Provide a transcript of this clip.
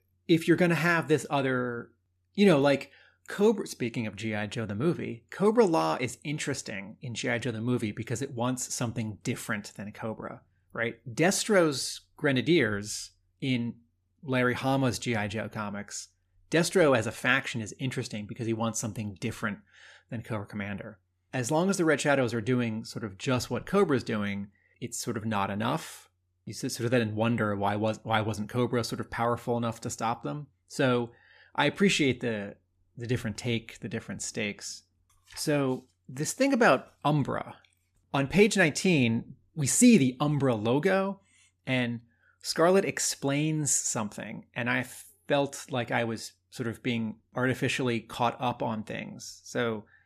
if you're gonna have this other you know, like Cobra, speaking of G.I. Joe the movie, Cobra Law is interesting in G.I. Joe the movie because it wants something different than a Cobra, right? Destro's Grenadiers in Larry Hama's G.I. Joe comics, Destro as a faction is interesting because he wants something different than Cobra Commander. As long as the Red Shadows are doing sort of just what Cobra's doing, it's sort of not enough. You sort of then wonder why was why wasn't Cobra sort of powerful enough to stop them? So. I appreciate the the different take, the different stakes. So, this thing about Umbra, on page 19, we see the Umbra logo and Scarlett explains something and I felt like I was sort of being artificially caught up on things. So,